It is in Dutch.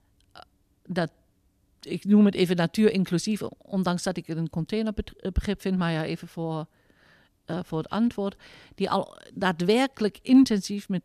dat, ik noem het even natuurinclusief, ondanks dat ik het een container begrip vind, maar ja, even voor, uh, voor het antwoord. Die al daadwerkelijk intensief